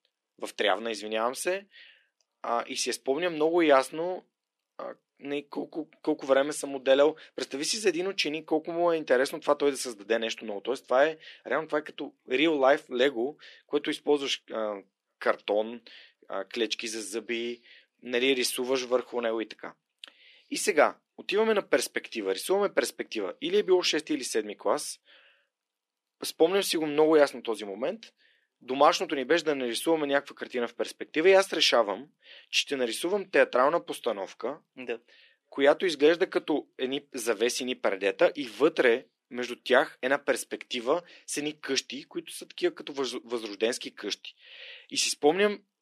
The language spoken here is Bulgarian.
в Трявна, извинявам се. И си спомня много ясно колко, колко време съм отделял. Представи си за един ученик колко му е интересно това той да създаде нещо ново. Тоест, това е, това е като Real Life Lego, което използваш картон, клечки за зъби нали, рисуваш върху него и така. И сега, отиваме на перспектива. Рисуваме перспектива. Или е било 6 или 7 клас. Спомням си го много ясно този момент. Домашното ни беше да нарисуваме някаква картина в перспектива и аз решавам, че ще нарисувам театрална постановка, да. която изглежда като едни завесени предета и вътре между тях една перспектива с едни къщи, които са такива като въз... възрожденски къщи. И си спомням